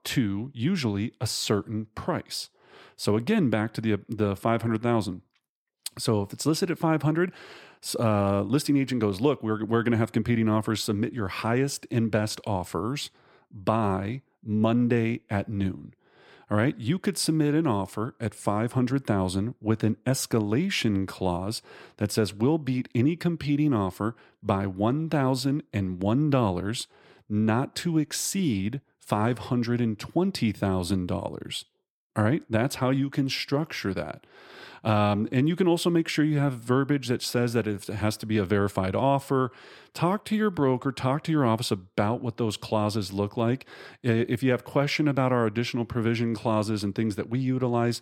to usually a certain price. So again, back to the the 500,000. So if it's listed at 500, uh, listing agent goes, look, we're, we're going to have competing offers. Submit your highest and best offers by Monday at noon. All right. You could submit an offer at 500,000 with an escalation clause that says we'll beat any competing offer by $1,001, not to exceed $520,000. All right, that's how you can structure that. Um, and you can also make sure you have verbiage that says that it has to be a verified offer. Talk to your broker, talk to your office about what those clauses look like. If you have question about our additional provision clauses and things that we utilize,